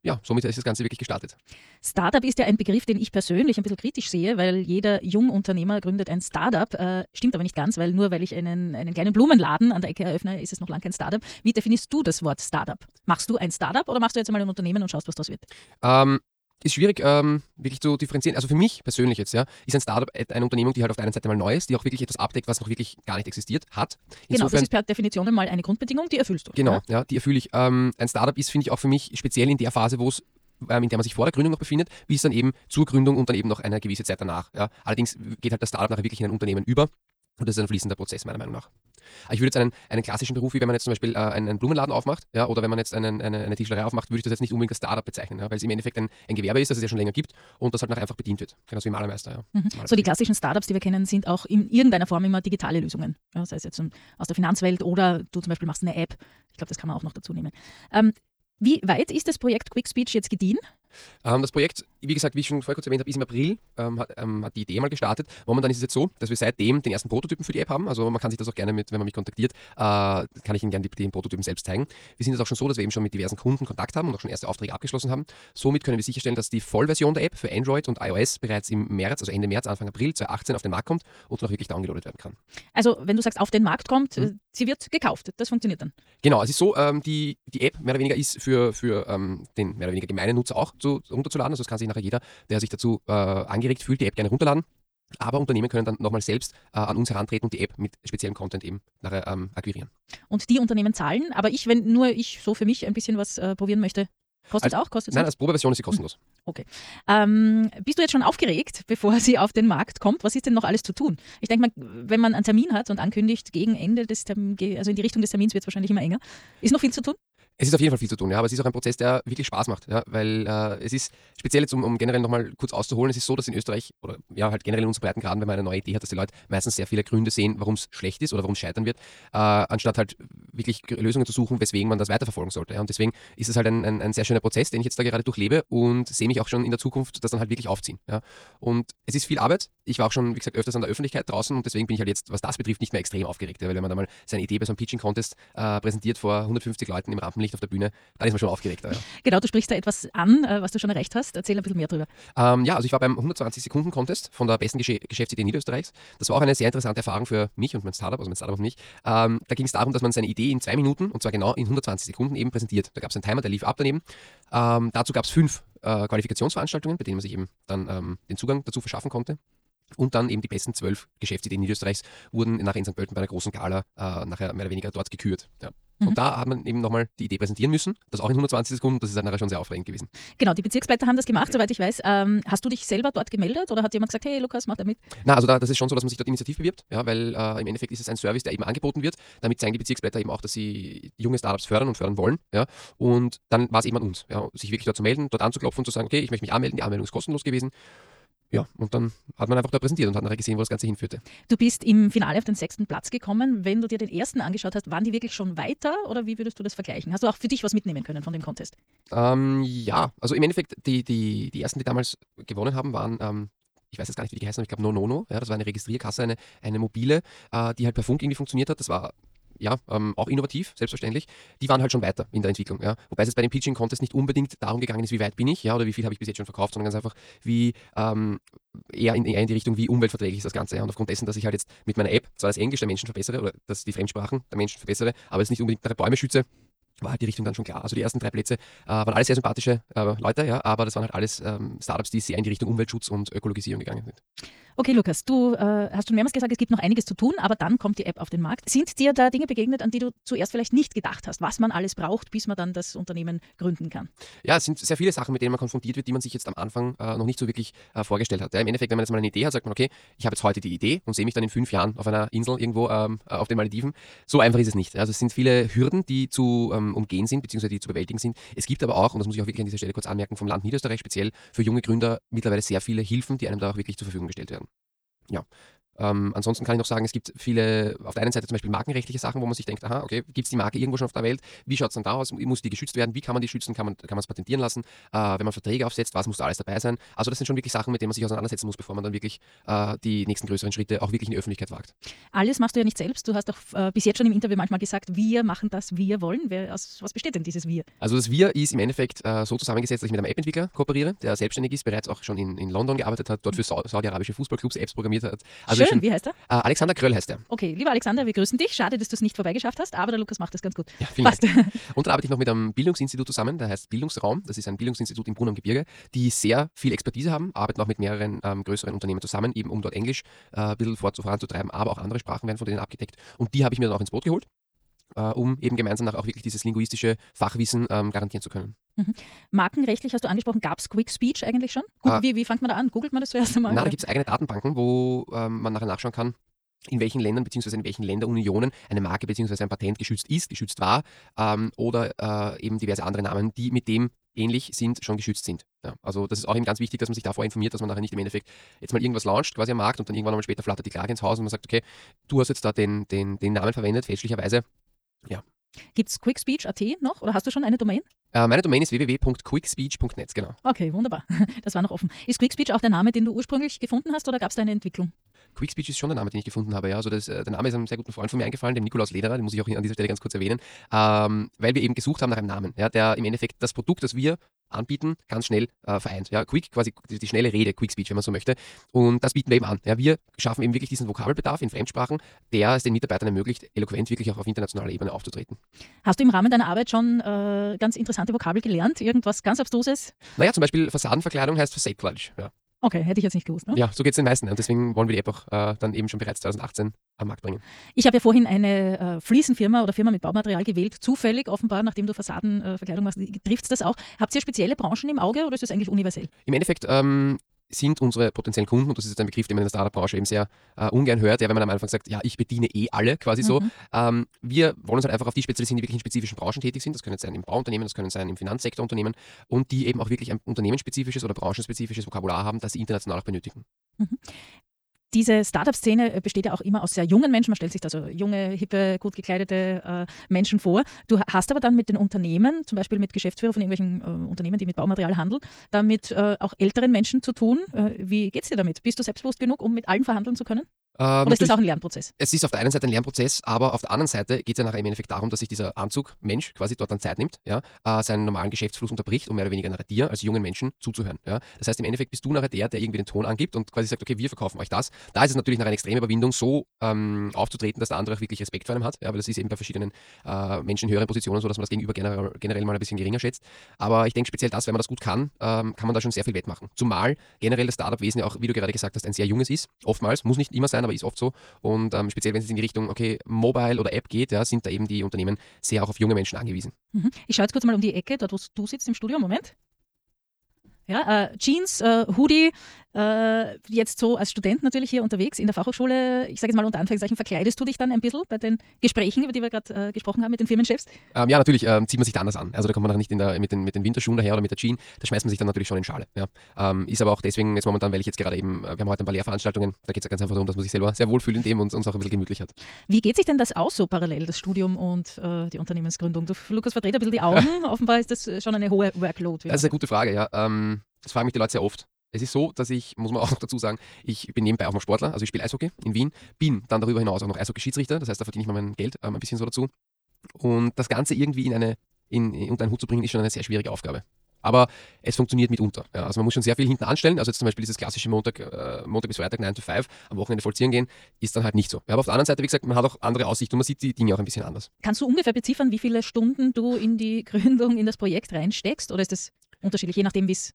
ja, somit ist das Ganze wirklich gestartet. Startup ist ja ein Begriff, den ich persönlich ein bisschen kritisch sehe, weil jeder Jungunternehmer Unternehmer gründet ein Startup. Äh, stimmt aber nicht ganz, weil nur weil ich einen, einen kleinen Blumenladen an der Ecke eröffne, ist es noch lang kein Startup. Wie definierst du das Wort Startup? Machst du ein Startup oder machst du jetzt einmal ein Unternehmen und schaust, was daraus wird? Ähm, ist schwierig. Ähm wirklich zu differenzieren. Also für mich persönlich jetzt, ja, ist ein Startup eine Unternehmung, die halt auf der einen Seite mal neu ist, die auch wirklich etwas abdeckt, was noch wirklich gar nicht existiert hat. In genau, Sofern, das ist per Definition einmal eine Grundbedingung, die erfüllst du. Genau, ja, ja die erfülle ich. Ein Startup ist, finde ich, auch für mich speziell in der Phase, wo es, in der man sich vor der Gründung noch befindet, bis dann eben zur Gründung und dann eben noch eine gewisse Zeit danach. Allerdings geht halt das Startup nachher wirklich in ein Unternehmen über. Und das ist ein fließender Prozess, meiner Meinung nach. Ich würde jetzt einen, einen klassischen Beruf, wie wenn man jetzt zum Beispiel einen, einen Blumenladen aufmacht ja, oder wenn man jetzt einen, eine, eine Tischlerei aufmacht, würde ich das jetzt nicht unbedingt als Startup bezeichnen, ja, weil es im Endeffekt ein, ein Gewerbe ist, das es ja schon länger gibt und das halt nachher einfach bedient wird. Genauso also wie Malermeister, ja. mhm. Malermeister. So, die gibt. klassischen Startups, die wir kennen, sind auch in irgendeiner Form immer digitale Lösungen. Ja, sei es jetzt aus der Finanzwelt oder du zum Beispiel machst eine App. Ich glaube, das kann man auch noch dazu nehmen. Ähm, wie weit ist das Projekt Quick Speech jetzt gediehen? Das Projekt, wie gesagt, wie ich schon vorher kurz erwähnt habe, ist im April. Hat, ähm, hat die Idee mal gestartet. Momentan ist es jetzt so, dass wir seitdem den ersten Prototypen für die App haben. Also, man kann sich das auch gerne mit, wenn man mich kontaktiert, äh, kann ich Ihnen gerne die, die Prototypen selbst zeigen. Wir sind jetzt auch schon so, dass wir eben schon mit diversen Kunden Kontakt haben und auch schon erste Aufträge abgeschlossen haben. Somit können wir sicherstellen, dass die Vollversion der App für Android und iOS bereits im März, also Ende März, Anfang April 2018 auf den Markt kommt und noch wirklich downloadet werden kann. Also wenn du sagst, auf den Markt kommt, mhm. äh, sie wird gekauft. Das funktioniert dann. Genau, es ist so, ähm, die, die App mehr oder weniger ist für, für ähm, den mehr oder weniger gemeinen Nutzer auch zu runterzuladen. Also es kann sich nachher jeder, der sich dazu äh, angeregt fühlt, die App gerne runterladen. Aber Unternehmen können dann nochmal selbst äh, an uns herantreten und die App mit speziellem Content eben nachher ähm, akquirieren. Und die Unternehmen zahlen. Aber ich, wenn nur ich so für mich ein bisschen was äh, probieren möchte, kostet es auch? Kostet's nein, nicht? als Probeversion ist sie kostenlos. Okay. Ähm, bist du jetzt schon aufgeregt, bevor sie auf den Markt kommt? Was ist denn noch alles zu tun? Ich denke mal, wenn man einen Termin hat und ankündigt, gegen Ende des Term- also in die Richtung des Termins wird es wahrscheinlich immer enger, ist noch viel zu tun? Es ist auf jeden Fall viel zu tun, ja, aber es ist auch ein Prozess, der wirklich Spaß macht. Ja, weil äh, es ist speziell jetzt, um, um generell nochmal kurz auszuholen, es ist so, dass in Österreich oder ja halt generell in unseren breiten Graden, wenn man eine neue Idee hat, dass die Leute meistens sehr viele Gründe sehen, warum es schlecht ist oder warum es scheitern wird. Uh, anstatt halt wirklich Lösungen zu suchen, weswegen man das weiterverfolgen sollte. Ja. Und deswegen ist es halt ein, ein, ein sehr schöner Prozess, den ich jetzt da gerade durchlebe und sehe mich auch schon in der Zukunft das dann halt wirklich aufziehen. Ja. Und es ist viel Arbeit. Ich war auch schon, wie gesagt, öfters an der Öffentlichkeit draußen und deswegen bin ich halt jetzt, was das betrifft, nicht mehr extrem aufgeregt. Ja. Weil, wenn man da mal seine Idee bei so einem Pitching Contest uh, präsentiert vor 150 Leuten im Rampenlicht auf der Bühne, dann ist man schon aufgeregt. Da, ja. Genau, du sprichst da etwas an, äh, was du schon erreicht hast. Erzähl ein bisschen mehr drüber. Ähm, ja, also ich war beim 120-Sekunden-Contest von der besten Gesch- Geschäftsidee Niederösterreichs. Das war auch eine sehr interessante Erfahrung für mich und mein Startup, also mein Startup und mich. Ähm, da ging es darum, dass man seine Idee in zwei Minuten, und zwar genau in 120 Sekunden, eben präsentiert. Da gab es einen Timer, der lief ab daneben. Ähm, dazu gab es fünf äh, Qualifikationsveranstaltungen, bei denen man sich eben dann ähm, den Zugang dazu verschaffen konnte. Und dann eben die besten zwölf Geschäftsideen Niederösterreichs wurden nachher in St. Pölten bei einer großen Gala, äh, nachher mehr oder weniger dort gekürt. Und mhm. da hat man eben nochmal die Idee präsentieren müssen, das auch in 120 Sekunden, das ist halt nachher schon sehr aufregend gewesen. Genau, die Bezirksblätter haben das gemacht, soweit ich weiß. Ähm, hast du dich selber dort gemeldet oder hat jemand gesagt, hey Lukas, mach da mit? Na, also da, das ist schon so, dass man sich dort initiativ bewirbt, ja, weil äh, im Endeffekt ist es ein Service, der eben angeboten wird. Damit zeigen die Bezirksblätter eben auch, dass sie junge Startups fördern und fördern wollen. Ja. und dann war es eben an uns ja, sich wirklich dort zu melden dort anzuklopfen und zu sagen okay ich möchte mich anmelden die anmeldung ist kostenlos gewesen ja und dann hat man einfach dort präsentiert und hat nachher gesehen wo das ganze hinführte du bist im finale auf den sechsten platz gekommen wenn du dir den ersten angeschaut hast waren die wirklich schon weiter oder wie würdest du das vergleichen hast du auch für dich was mitnehmen können von dem contest ähm, ja also im endeffekt die, die, die ersten die damals gewonnen haben, waren, ähm, ich weiß jetzt gar nicht, wie die geheißen haben, ich glaube NoNono, ja, das war eine Registrierkasse, eine, eine mobile, äh, die halt per Funk irgendwie funktioniert hat, das war ja ähm, auch innovativ, selbstverständlich, die waren halt schon weiter in der Entwicklung, ja, wobei es jetzt bei dem Pitching-Contest nicht unbedingt darum gegangen ist, wie weit bin ich ja, oder wie viel habe ich bis jetzt schon verkauft, sondern ganz einfach, wie ähm, Eher in, eher in die Richtung, wie umweltverträglich ist das Ganze, ja. Und aufgrund dessen, dass ich halt jetzt mit meiner App zwar das Englisch der Menschen verbessere oder dass die Fremdsprachen der Menschen verbessere, aber es nicht unbedingt nach Bäume schütze, war halt die Richtung dann schon klar. Also die ersten drei Plätze äh, waren alles sehr sympathische äh, Leute, ja, aber das waren halt alles ähm, Startups, die sehr in die Richtung Umweltschutz und Ökologisierung gegangen sind. Okay, Lukas, du äh, hast schon mehrmals gesagt, es gibt noch einiges zu tun, aber dann kommt die App auf den Markt. Sind dir da Dinge begegnet, an die du zuerst vielleicht nicht gedacht hast, was man alles braucht, bis man dann das Unternehmen gründen kann? Ja, es sind sehr viele Sachen, mit denen man konfrontiert wird, die man sich jetzt am Anfang äh, noch nicht so wirklich äh, vorgestellt hat. Ja, Im Endeffekt, wenn man jetzt mal eine Idee hat, sagt man, okay. Ich habe jetzt heute die Idee und sehe mich dann in fünf Jahren auf einer Insel irgendwo ähm, auf den Malediven. So einfach ist es nicht. Also es sind viele Hürden, die zu ähm, umgehen sind, beziehungsweise die zu bewältigen sind. Es gibt aber auch, und das muss ich auch wirklich an dieser Stelle kurz anmerken, vom Land Niederösterreich speziell für junge Gründer mittlerweile sehr viele Hilfen, die einem da auch wirklich zur Verfügung gestellt werden. Ja. Ähm, ansonsten kann ich noch sagen, es gibt viele, auf der einen Seite zum Beispiel markenrechtliche Sachen, wo man sich denkt, aha, okay, gibt es die Marke irgendwo schon auf der Welt? Wie schaut es dann da aus? Muss die geschützt werden? Wie kann man die schützen? Kann man es kann patentieren lassen? Äh, wenn man Verträge aufsetzt, was muss da alles dabei sein? Also das sind schon wirklich Sachen, mit denen man sich auseinandersetzen muss, bevor man dann wirklich die nächsten größeren Schritte auch wirklich in die Öffentlichkeit wagt. Alles machst du ja nicht selbst. Du hast auch äh, bis jetzt schon im Interview manchmal gesagt: Wir machen das. Wir wollen. Wer, aus was besteht denn dieses Wir? Also das Wir ist im Endeffekt äh, so zusammengesetzt, dass ich mit einem App-Entwickler kooperiere, der selbstständig ist, bereits auch schon in, in London gearbeitet hat, dort für saudi saudiarabische Fußballclubs Apps programmiert hat. Also Schön. Schon, Wie heißt er? Äh, Alexander Kröll heißt er. Okay, lieber Alexander, wir grüßen dich. Schade, dass du es nicht hast. Vorbeigesch- Geschafft hast, aber der Lukas macht das ganz gut. Ja, vielen Passt. Dank. Und dann arbeite ich noch mit einem Bildungsinstitut zusammen, der heißt Bildungsraum. Das ist ein Bildungsinstitut im Brunnengebirge, Gebirge, die sehr viel Expertise haben, arbeiten auch mit mehreren ähm, größeren Unternehmen zusammen, eben um dort Englisch äh, ein bisschen voranzutreiben, aber auch andere Sprachen werden von denen abgedeckt. Und die habe ich mir dann auch ins Boot geholt, äh, um eben gemeinsam nachher auch wirklich dieses linguistische Fachwissen äh, garantieren zu können. Mhm. Markenrechtlich hast du angesprochen, gab es Quick Speech eigentlich schon? Google, uh, wie, wie fängt man da an? Googelt man das zuerst einmal? Na, oder? da gibt es eigene Datenbanken, wo ähm, man nachher nachschauen kann, in welchen Ländern bzw. in welchen Länderunionen eine Marke bzw. ein Patent geschützt ist, geschützt war ähm, oder äh, eben diverse andere Namen, die mit dem ähnlich sind, schon geschützt sind. Ja, also, das ist auch eben ganz wichtig, dass man sich davor informiert, dass man nachher nicht im Endeffekt jetzt mal irgendwas launcht, quasi am Markt, und dann irgendwann einmal später flattert die Klage ins Haus und man sagt: Okay, du hast jetzt da den, den, den Namen verwendet, fälschlicherweise. Ja. Gibt's QuickSpeech.at noch oder hast du schon eine Domain? Äh, meine Domain ist www.quickspeech.net, genau. Okay, wunderbar. Das war noch offen. Ist QuickSpeech auch der Name, den du ursprünglich gefunden hast, oder es da eine Entwicklung? Quick Speech ist schon der Name, den ich gefunden habe. Ja, also dass äh, der Name ist einem sehr guten Freund von mir eingefallen, dem Nikolaus Lederer. Den muss ich auch an dieser Stelle ganz kurz erwähnen, ähm, weil wir eben gesucht haben nach einem Namen, ja, der im Endeffekt das Produkt, das wir anbieten, ganz schnell äh, vereint. Ja, Quick, quasi die, die schnelle Rede, Quick Speech, wenn man so möchte. Und das bieten wir eben an. Ja, wir schaffen eben wirklich diesen Vokabelbedarf in Fremdsprachen. Der es den Mitarbeitern ermöglicht, eloquent wirklich auch auf internationaler Ebene aufzutreten. Hast du im Rahmen deiner Arbeit schon äh, ganz interessante Vokabel gelernt, irgendwas ganz Abstruses? Naja, zum Beispiel Fassadenverkleidung heißt fassade Clutch. Ja. Okay, hätte ich jetzt nicht gewusst. Ne? Ja, so geht es den meisten. Und deswegen wollen wir die App auch äh, dann eben schon bereits 2018. Am Markt bringen. Ich habe ja vorhin eine äh, Fliesenfirma oder Firma mit Baumaterial gewählt, zufällig offenbar, nachdem du Fassadenverkleidung äh, machst. Trifft das auch? Habt ihr spezielle Branchen im Auge oder ist das eigentlich universell? Im Endeffekt ähm, sind unsere potenziellen Kunden, und das ist jetzt ein Begriff, den man in der Startup-Branche eben sehr äh, ungern hört, ja, wenn man am Anfang sagt, ja, ich bediene eh alle quasi mhm. so. Ähm, wir wollen uns halt einfach auf die spezialisieren, die wirklich in spezifischen Branchen tätig sind. Das können jetzt sein im Bauunternehmen, das können sein im Finanzsektorunternehmen und die eben auch wirklich ein unternehmensspezifisches oder branchenspezifisches Vokabular haben, das sie international auch benötigen. Mhm. Diese Startup-Szene besteht ja auch immer aus sehr jungen Menschen. Man stellt sich da so junge, hippe, gut gekleidete äh, Menschen vor. Du hast aber dann mit den Unternehmen, zum Beispiel mit Geschäftsführern von irgendwelchen äh, Unternehmen, die mit Baumaterial handeln, damit äh, auch älteren Menschen zu tun. Äh, wie geht es dir damit? Bist du selbstbewusst genug, um mit allen verhandeln zu können? Und uh, es ist das auch ein Lernprozess. Es ist auf der einen Seite ein Lernprozess, aber auf der anderen Seite geht es ja nachher im Endeffekt darum, dass sich dieser Anzug, Mensch quasi dort dann Zeit nimmt, ja, uh, seinen normalen Geschäftsfluss unterbricht, um mehr oder weniger nachher dir als jungen Menschen zuzuhören. Ja. Das heißt, im Endeffekt bist du nachher der, der irgendwie den Ton angibt und quasi sagt, okay, wir verkaufen euch das. Da ist es natürlich nach einer extreme Überwindung so aufzutreten, dass der andere auch wirklich Respekt vor einem hat. Ja, weil es ist eben bei verschiedenen äh, Menschen in höheren Positionen so, dass man das gegenüber generell, generell mal ein bisschen geringer schätzt. Aber ich denke speziell das, wenn man das gut kann, ähm, kann man da schon sehr viel wettmachen. Zumal. Generell das Startup-Wesen ja auch, wie du gerade gesagt hast, ein sehr junges ist. Oftmals muss nicht immer sein, aber ist oft so. Und ähm, speziell wenn es in die Richtung okay mobile oder App geht, ja, sind da eben die Unternehmen sehr auch auf junge Menschen angewiesen. Ich schaue jetzt kurz mal um die Ecke, dort wo du sitzt im Studio. Moment. Ja, uh, Jeans, uh, Hoodie. Jetzt, so als Student natürlich hier unterwegs in der Fachhochschule, ich sage jetzt mal unter Anführungszeichen, verkleidest du dich dann ein bisschen bei den Gesprächen, über die wir gerade äh, gesprochen haben mit den Firmenchefs. Ja, natürlich ähm, zieht man sich da anders an. Also, da kommt man nachher nicht in der, mit, den, mit den Winterschuhen daher oder mit der Jeans. Da schmeißt man sich dann natürlich schon in Schale. Ja. Ähm, ist aber auch deswegen jetzt momentan, weil ich jetzt gerade eben, äh, wir haben heute ein paar Lehrveranstaltungen, da geht es ja ganz einfach darum, dass man sich selber sehr wohlfühlt in dem und uns auch ein bisschen gemütlich hat. Wie geht sich denn das aus, so parallel, das Studium und äh, die Unternehmensgründung? Du, Lukas, verdreht ein bisschen die Augen. Offenbar ist das schon eine hohe Workload. Das ist sagt. eine gute Frage, ja. Ähm, das fragen mich die Leute sehr oft. Es ist so, dass ich, muss man auch noch dazu sagen, ich bin nebenbei auch noch Sportler. Also, ich spiele Eishockey in Wien, bin dann darüber hinaus auch noch Eishockey-Schiedsrichter. Das heißt, da verdiene ich mal mein Geld ähm, ein bisschen so dazu. Und das Ganze irgendwie in eine, in, in, unter einen Hut zu bringen, ist schon eine sehr schwierige Aufgabe. Aber. Es funktioniert mitunter. Ja, also man muss schon sehr viel hinten anstellen. Also jetzt zum Beispiel dieses klassische Montag, äh, Montag bis Freitag 9 to 5, am Wochenende vollziehen gehen, ist dann halt nicht so. Ja, aber auf der anderen Seite, wie gesagt, man hat auch andere Aussicht und man sieht die Dinge auch ein bisschen anders. Kannst du ungefähr beziffern, wie viele Stunden du in die Gründung, in das Projekt reinsteckst? Oder ist das unterschiedlich, je nachdem, wie es